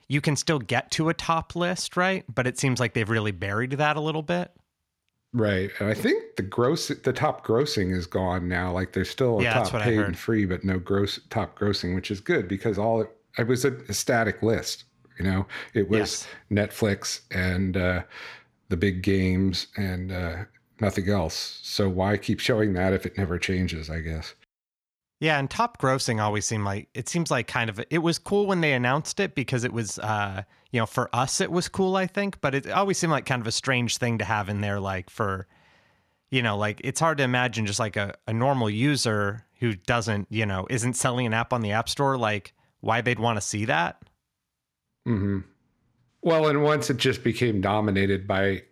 you can still get to a top list, right? But it seems like they've really buried that a little bit. Right. And I think the gross, the top grossing is gone now. Like there's still a yeah, top what paid I heard. and free, but no gross top grossing, which is good because all it, it was a, a static list. You know, it was yes. Netflix and, uh, the big games and, uh, nothing else. So why keep showing that if it never changes, I guess. Yeah, and top grossing always seemed like it seems like kind of it was cool when they announced it because it was uh you know for us it was cool I think but it always seemed like kind of a strange thing to have in there like for you know like it's hard to imagine just like a, a normal user who doesn't you know isn't selling an app on the app store like why they'd want to see that Mhm. Well, and once it just became dominated by